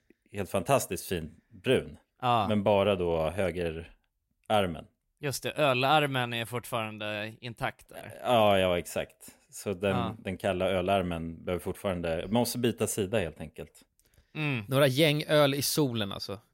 helt fantastiskt fin brun. Ja. Men bara då högerarmen. Just det, ölarmen är fortfarande intakt där. Ja, ja, exakt. Så den, ja. den kalla ölarmen behöver fortfarande... Man måste byta sida helt enkelt. Mm. Några gäng öl i solen alltså.